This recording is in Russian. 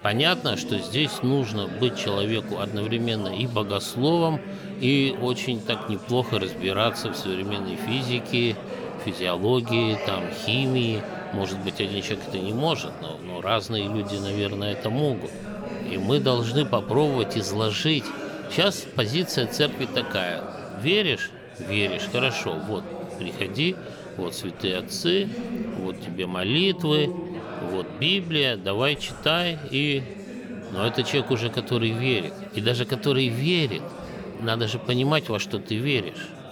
Понятно, что здесь нужно быть человеку одновременно и богословом, и очень так неплохо разбираться в современной физике, физиологии, там, химии. Может быть, один человек это не может, но, но разные люди, наверное, это могут. И мы должны попробовать изложить. Сейчас позиция церкви такая. Веришь? Веришь. Хорошо. Вот, приходи. Вот святые отцы. Вот тебе молитвы. Вот Библия. Давай читай. И... Но это человек уже, который верит. И даже который верит. Надо же понимать, во что ты